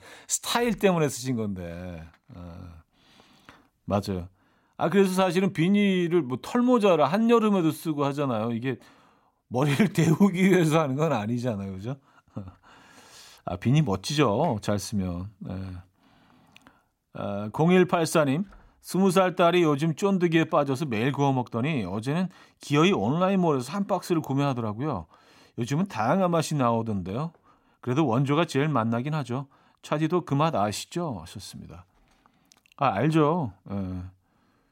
스타일 때문에 쓰신 건데 에, 맞아요 아 그래서 사실은 비니를 뭐 털모자를 한 여름에도 쓰고 하잖아요 이게 머리를 데우기 위해서 하는 건 아니잖아요 그죠 아 비니 멋지죠 잘 쓰면. 에. 어, 0184님 스무살 딸이 요즘 쫀득이에 빠져서 매일 구워먹더니 어제는 기어이 온라인몰에서 한 박스를 구매하더라고요 요즘은 다양한 맛이 나오던데요 그래도 원조가 제일 맛나긴 하죠 차지도 그맛 아시죠? 하셨습니다 아 알죠 에.